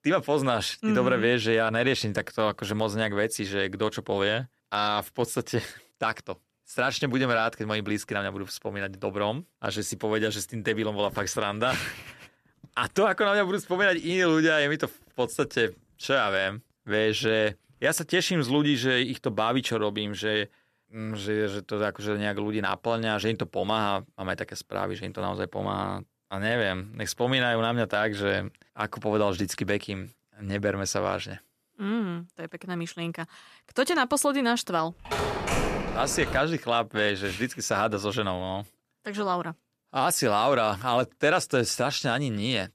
Ty ma poznáš, ty mm-hmm. dobre vieš, že ja neriešim takto akože moc nejak veci, že kto čo povie a v podstate takto. Strašne budem rád, keď moji blízky na mňa budú spomínať dobrom a že si povedia, že s tým debilom bola fakt sranda. A to, ako na mňa budú spomínať iní ľudia, je mi to v podstate, čo ja viem, že ja sa teším z ľudí, že ich to baví, čo robím, že, že, že to akože nejak ľudí naplňa, že im to pomáha. Mám aj také správy, že im to naozaj pomáha. A neviem, nech spomínajú na mňa tak, že ako povedal vždycky Bekim, neberme sa vážne. Mm, to je pekná myšlienka. Kto ťa naposledy naštval? Asi je každý chlap vie, že vždycky sa háda so ženou. No? Takže Laura. Asi Laura, ale teraz to je strašne ani nie.